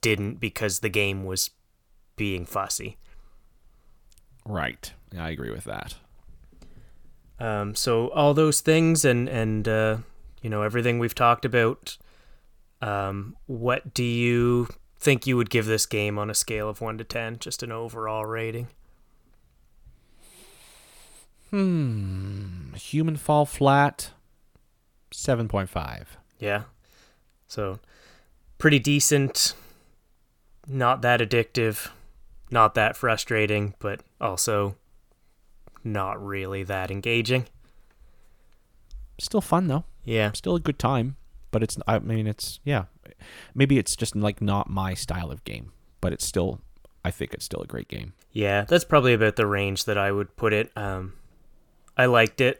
didn't because the game was being fussy right yeah, i agree with that um, so all those things and and uh, you know everything we've talked about. Um, what do you think you would give this game on a scale of one to ten? Just an overall rating. Hmm. Human fall flat. Seven point five. Yeah. So, pretty decent. Not that addictive. Not that frustrating, but also not really that engaging still fun though yeah still a good time but it's i mean it's yeah maybe it's just like not my style of game but it's still i think it's still a great game yeah that's probably about the range that i would put it um i liked it